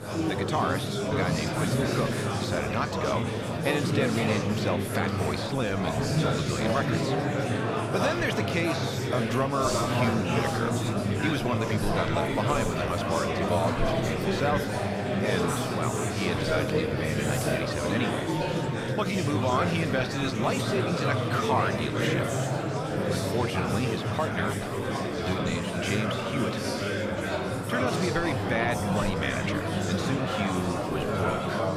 The guitarist, a guy named Quentin Cook, decided not to go, and instead renamed himself Fat Boy Slim and sold a billion records. But then there's the case of drummer Hugh Whittaker. He was one of the people who got left behind when the House Martins evolved into the Beautiful South, and well, he had decided to leave the band in 1987 anyway. Looking to move on, he invested his life savings in a car dealership. Unfortunately, his partner, a dude named James Hewitt, turned out to be a very bad money manager, and soon Hugh was broke. By